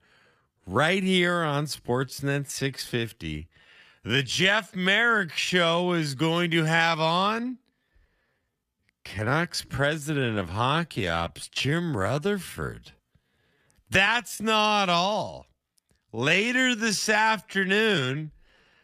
right here on sportsnet 650 the jeff merrick show is going to have on canucks president of hockey ops jim rutherford that's not all later this afternoon